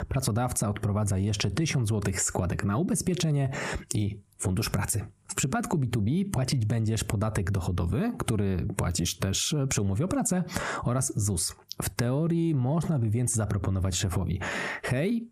pracodawca odprowadza jeszcze 1000 złotych składek na ubezpieczenie i fundusz pracy. W przypadku B2B płacić będziesz podatek dochodowy, który płacisz też przy umowie o pracę, oraz ZUS. W teorii można by więc zaproponować szefowi: Hej,